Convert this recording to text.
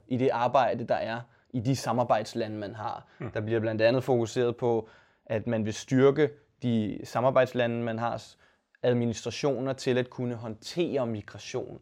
i det arbejde, der er i de samarbejdslande, man har. Mm. Der bliver blandt andet fokuseret på, at man vil styrke de samarbejdslande, man har, administrationer til at kunne håndtere migration,